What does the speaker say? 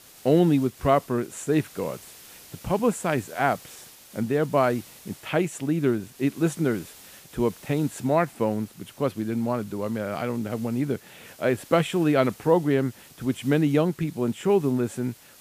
only with proper safeguards to publicize apps and thereby entice leaders listeners to obtain smartphones which of course we didn't want to do I mean I don't have one either uh, especially on a program to which many young people and children listen